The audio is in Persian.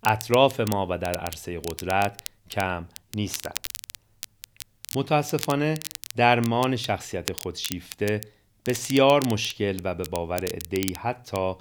اطراف ما و در عرصه قدرت کم نیستن. متاسفانه درمان شخصیت خودشیفته بسیار مشکل و به باور ادهی حتی